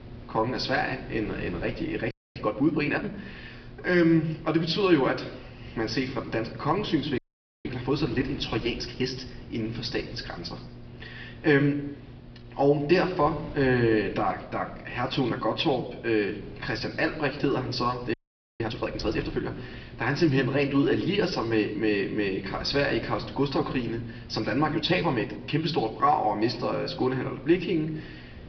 kongen af Sverige, en, en rigtig, rigtig godt bud på en af dem, Øhm, og det betyder jo, at man set fra den danske kongesynsvinkel, har fået sådan lidt en trojansk hest inden for statens grænser. Øhm, og derfor, da øh, der, der af Gotthorp, øh, Christian Albrecht hedder han så, det er hertug Frederik den tredje efterfølger, der han simpelthen rent ud allierer sig med, med, med Sverige i Karls gustav som Danmark jo taber med et kæmpestort brag og mister Skånehandel og Blikkingen,